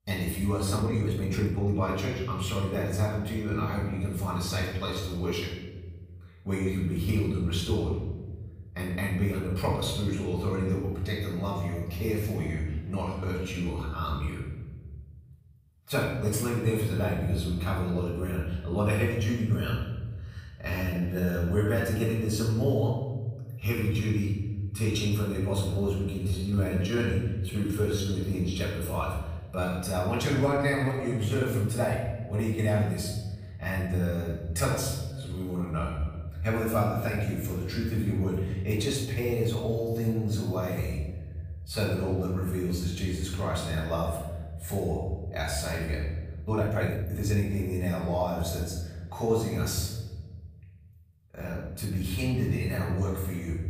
And if you are somebody who has been treated poorly by a church, I'm sorry that has happened to you. And I hope you can find a safe place to worship where you can be healed and restored and, and be under proper spiritual authority that will protect and love you and care for you, not hurt you or harm you. So let's leave it there for today because we've covered a lot of ground, a lot of heavy duty ground. And uh, we're about to get into some more heavy-duty teaching from the Apostle Paul as we continue our journey through First Corinthians chapter five. But uh, I want you to write down what you observe from today. What do you get out of this? And uh, tell us, because we want to know. Heavenly Father, thank you for the truth of Your Word. It just pairs all things away, so that all that reveals is Jesus Christ and our love for our Savior. Lord, I pray that if there's anything in our lives that's causing us uh, to be hindered in our work for you.